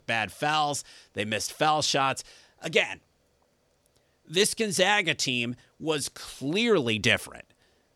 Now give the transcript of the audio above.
bad fouls. They missed foul shots. Again, this Gonzaga team was clearly different.